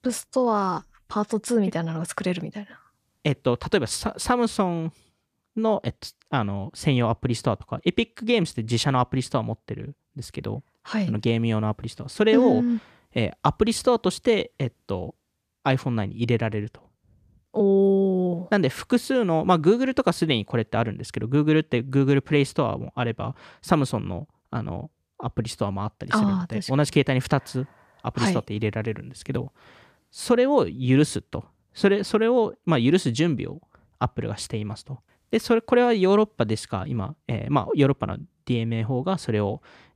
ストアパート2みたいなのが作れるみたいな。えっと、例えばサ、サムソンの,、えっと、あの専用アプリストアとかエピックゲームスって自社のアプリストア持ってるんですけど、はい、あのゲーム用のアプリストアそれを、うん、えアプリストアとして、えっと、i p h o n e 内に入れられると。おなんで、複数の、まあ、Google とかすでにこれってあるんですけど Google って Google プレイストアもあればサムソンの,あのアプリストアもあったりするのであ確かに同じ携帯に2つアプリストアって入れられるんですけど、はい、それを許すと。それ,それをまあ許す準備をアップルがしていますと。で、それこれはヨーロッパでしか今、えーまあ、ヨーロッパの DMA 法がそれを